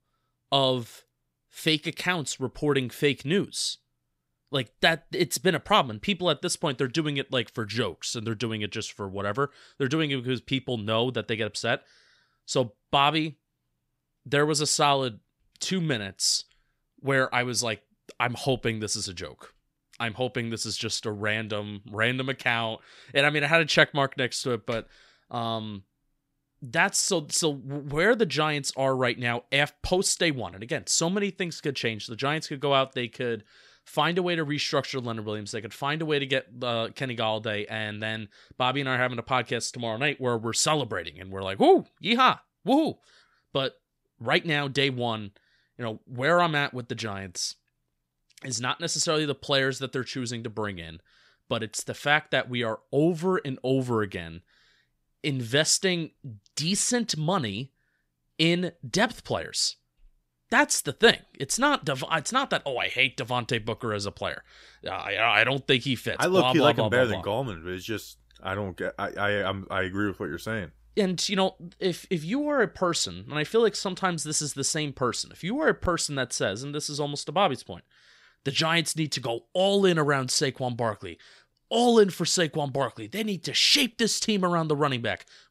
of fake accounts reporting fake news. Like that, it's been a problem. And people at this point, they're doing it like for jokes and they're doing it just for whatever. They're doing it because people know that they get upset. So, Bobby, there was a solid two minutes where I was like, I'm hoping this is a joke. I'm hoping this is just a random, random account. And I mean, I had a check mark next to it, but um that's so, so where the Giants are right now, post day one. And again, so many things could change. The Giants could go out, they could. Find a way to restructure Leonard Williams. They could find a way to get uh, Kenny Galladay, and then Bobby and I are having a podcast tomorrow night where we're celebrating and we're like, "Ooh, yeehaw, woohoo!" But right now, day one, you know where I'm at with the Giants is not necessarily the players that they're choosing to bring in, but it's the fact that we are over and over again investing decent money in depth players. That's the thing. It's not. De- it's not that. Oh, I hate Devonte Booker as a player. I, I don't think he fits. I look blah, feel like a better blah, than blah. Gallman, but It's just I don't get. I, I, I agree with what you're saying. And you know, if if you are a person, and I feel like sometimes this is the same person. If you are a person that says, and this is almost to Bobby's point, the Giants need to go all in around Saquon Barkley. All in for Saquon Barkley. They need to shape this team around the running back,